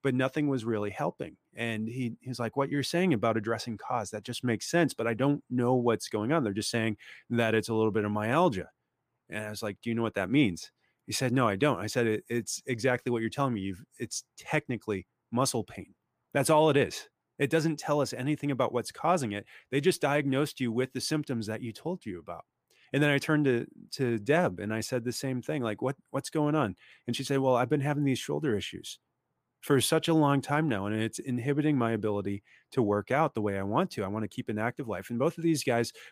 but nothing was really helping. And he, he was like, What you're saying about addressing cause, that just makes sense. But I don't know what's going on. They're just saying that it's a little bit of myalgia. And I was like, Do you know what that means? He said, No, I don't. I said, it, It's exactly what you're telling me. You've, it's technically muscle pain. That's all it is. It doesn't tell us anything about what's causing it. They just diagnosed you with the symptoms that you told you about. And then I turned to, to Deb and I said the same thing like, what, what's going on? And she said, Well, I've been having these shoulder issues for such a long time now, and it's inhibiting my ability to work out the way I want to. I want to keep an active life. And both of these guys